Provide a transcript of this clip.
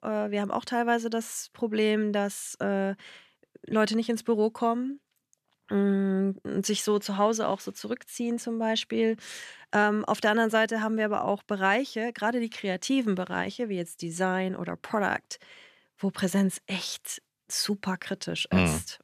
wir haben auch teilweise das Problem, dass äh, Leute nicht ins Büro kommen. Und sich so zu Hause auch so zurückziehen, zum Beispiel. Auf der anderen Seite haben wir aber auch Bereiche, gerade die kreativen Bereiche, wie jetzt Design oder Product, wo Präsenz echt super kritisch ist. Ja.